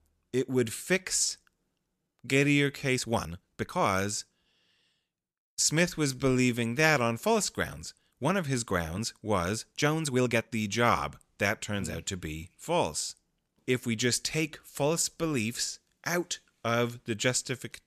it would fix Gettier case one because Smith was believing that on false grounds one of his grounds was jones will get the job that turns out to be false if we just take false beliefs out of the